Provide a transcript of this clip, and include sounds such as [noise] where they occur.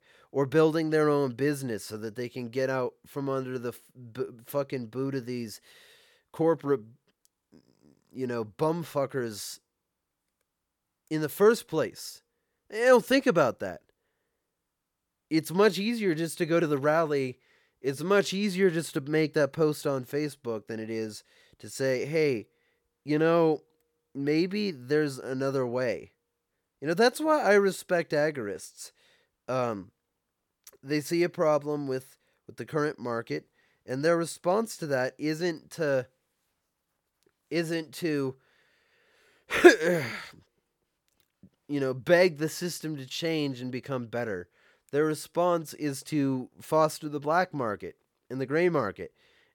or building their own business so that they can get out from under the f- b- fucking boot of these. Corporate, you know, bumfuckers in the first place. I don't think about that. It's much easier just to go to the rally. It's much easier just to make that post on Facebook than it is to say, hey, you know, maybe there's another way. You know, that's why I respect agorists. Um, they see a problem with, with the current market, and their response to that isn't to isn't to, [sighs] you know, beg the system to change and become better. Their response is to foster the black market and the gray market